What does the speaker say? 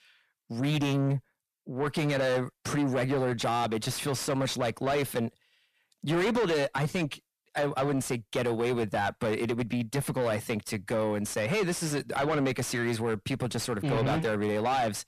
reading, working at a pretty regular job. It just feels so much like life. And you're able to, I think, i wouldn't say get away with that but it, it would be difficult i think to go and say hey this is a, i want to make a series where people just sort of go mm-hmm. about their everyday lives